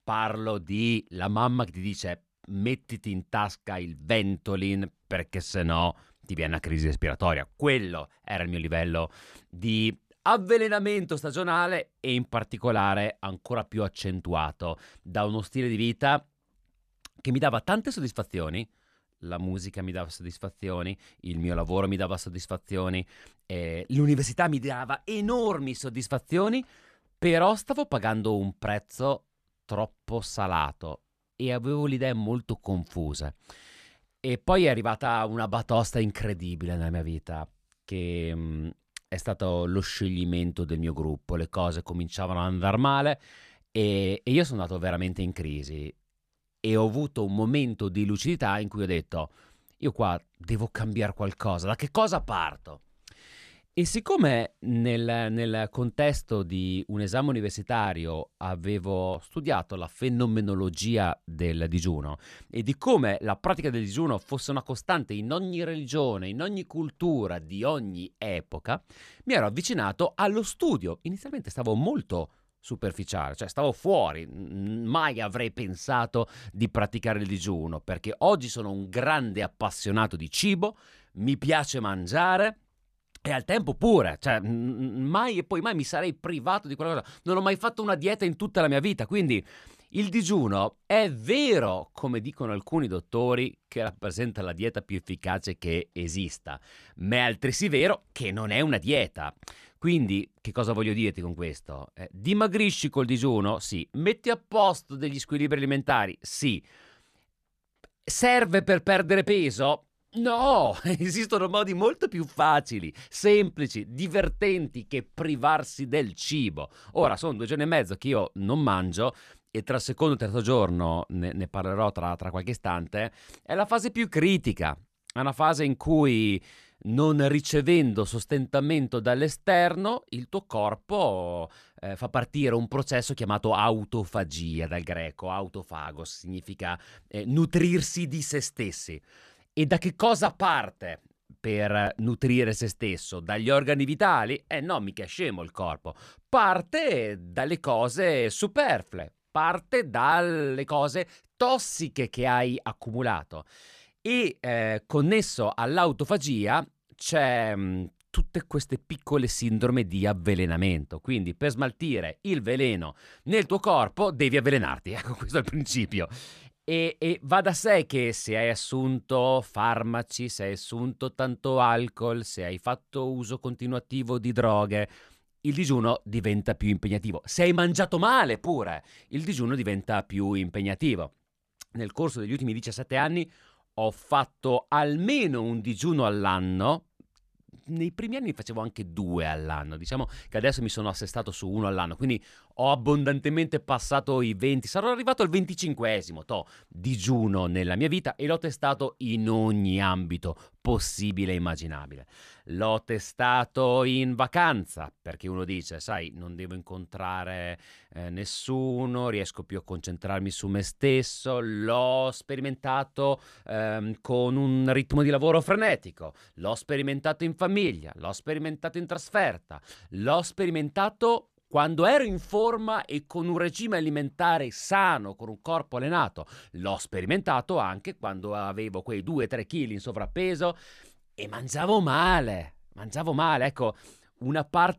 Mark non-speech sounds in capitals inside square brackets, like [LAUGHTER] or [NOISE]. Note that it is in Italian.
Parlo di la mamma che ti dice Mettiti in tasca il Ventolin Perché sennò ti viene una crisi respiratoria Quello era il mio livello di avvelenamento stagionale E in particolare ancora più accentuato Da uno stile di vita Che mi dava tante soddisfazioni la musica mi dava soddisfazioni, il mio lavoro mi dava soddisfazioni, eh, l'università mi dava enormi soddisfazioni, però stavo pagando un prezzo troppo salato e avevo le idee molto confuse. E poi è arrivata una batosta incredibile nella mia vita, che mh, è stato lo scioglimento del mio gruppo, le cose cominciavano ad andare male e, e io sono andato veramente in crisi e ho avuto un momento di lucidità in cui ho detto, io qua devo cambiare qualcosa, da che cosa parto? E siccome nel, nel contesto di un esame universitario avevo studiato la fenomenologia del digiuno e di come la pratica del digiuno fosse una costante in ogni religione, in ogni cultura, di ogni epoca, mi ero avvicinato allo studio. Inizialmente stavo molto superficiale, cioè stavo fuori, mai avrei pensato di praticare il digiuno, perché oggi sono un grande appassionato di cibo, mi piace mangiare e al tempo pure, cioè mai e poi mai mi sarei privato di qualcosa, non ho mai fatto una dieta in tutta la mia vita, quindi... Il digiuno è vero, come dicono alcuni dottori, che rappresenta la dieta più efficace che esista, ma è altresì vero che non è una dieta. Quindi, che cosa voglio dirti con questo? Eh, dimagrisci col digiuno? Sì. Metti a posto degli squilibri alimentari? Sì. Serve per perdere peso? No. Esistono modi molto più facili, semplici, divertenti che privarsi del cibo. Ora, sono due giorni e mezzo che io non mangio. E tra il secondo e il terzo giorno, ne parlerò tra, tra qualche istante. È la fase più critica, è una fase in cui, non ricevendo sostentamento dall'esterno, il tuo corpo eh, fa partire un processo chiamato autofagia. Dal greco autofagos significa eh, nutrirsi di se stessi. E da che cosa parte per nutrire se stesso? Dagli organi vitali? Eh no, mica scemo il corpo. Parte dalle cose superfle parte dalle cose tossiche che hai accumulato e eh, connesso all'autofagia c'è mh, tutte queste piccole sindrome di avvelenamento quindi per smaltire il veleno nel tuo corpo devi avvelenarti ecco [RIDE] questo è il principio e, e va da sé che se hai assunto farmaci se hai assunto tanto alcol se hai fatto uso continuativo di droghe il digiuno diventa più impegnativo. Se hai mangiato male pure, il digiuno diventa più impegnativo. Nel corso degli ultimi 17 anni ho fatto almeno un digiuno all'anno. Nei primi anni facevo anche due all'anno, diciamo che adesso mi sono assestato su uno all'anno, quindi ho abbondantemente passato i 20, sarò arrivato al 25 ⁇ digiuno nella mia vita e l'ho testato in ogni ambito possibile e immaginabile. L'ho testato in vacanza, perché uno dice, sai, non devo incontrare eh, nessuno, riesco più a concentrarmi su me stesso, l'ho sperimentato ehm, con un ritmo di lavoro frenetico, l'ho sperimentato in famiglia, l'ho sperimentato in trasferta, l'ho sperimentato quando ero in forma e con un regime alimentare sano, con un corpo allenato, l'ho sperimentato anche quando avevo quei 2-3 kg in sovrappeso e mangiavo male, mangiavo male, ecco una